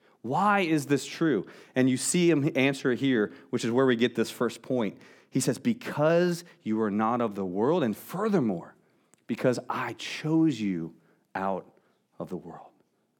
Why is this true? And you see Him answer here, which is where we get this first point. He says, Because you are not of the world, and furthermore, because i chose you out of the world